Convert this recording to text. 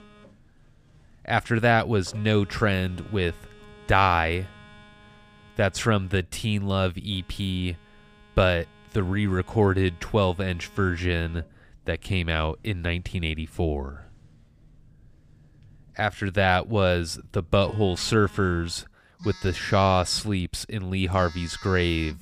After that was No Trend with Die. That's from the Teen Love EP, but the re recorded 12 inch version that came out in 1984. After that was The Butthole Surfers with The Shaw Sleeps in Lee Harvey's